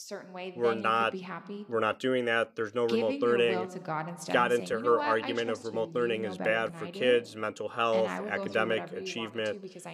not, we're not doing that." There's no remote learning. Got into her argument of remote learning is bad for kids' mental health, academic achievement.